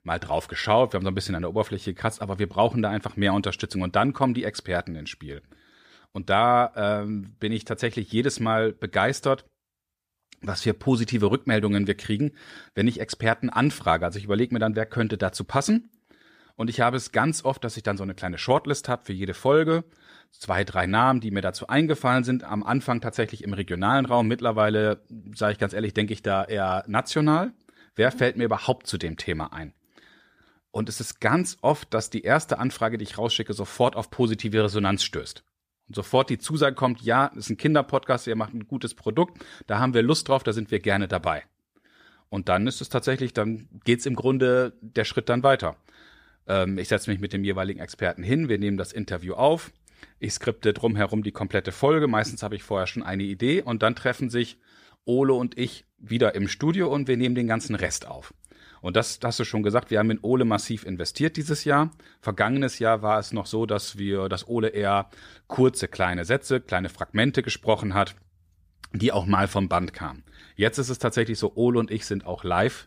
mal drauf geschaut, wir haben so ein bisschen an der Oberfläche gekratzt, aber wir brauchen da einfach mehr Unterstützung. Und dann kommen die Experten ins Spiel. Und da ähm, bin ich tatsächlich jedes Mal begeistert, was für positive Rückmeldungen wir kriegen, wenn ich Experten anfrage. Also ich überlege mir dann, wer könnte dazu passen. Und ich habe es ganz oft, dass ich dann so eine kleine Shortlist habe für jede Folge. Zwei, drei Namen, die mir dazu eingefallen sind. Am Anfang tatsächlich im regionalen Raum. Mittlerweile, sage ich ganz ehrlich, denke ich da eher national. Wer fällt mir überhaupt zu dem Thema ein? Und es ist ganz oft, dass die erste Anfrage, die ich rausschicke, sofort auf positive Resonanz stößt. Und sofort die Zusage kommt, ja, es ist ein Kinderpodcast, ihr macht ein gutes Produkt, da haben wir Lust drauf, da sind wir gerne dabei. Und dann ist es tatsächlich, dann geht es im Grunde der Schritt dann weiter. Ähm, ich setze mich mit dem jeweiligen Experten hin, wir nehmen das Interview auf, ich skripte drumherum die komplette Folge, meistens habe ich vorher schon eine Idee und dann treffen sich Ole und ich. Wieder im Studio und wir nehmen den ganzen Rest auf. Und das, das hast du schon gesagt, wir haben in Ole massiv investiert dieses Jahr. Vergangenes Jahr war es noch so, dass wir, dass Ole eher kurze, kleine Sätze, kleine Fragmente gesprochen hat, die auch mal vom Band kamen. Jetzt ist es tatsächlich so, Ole und ich sind auch live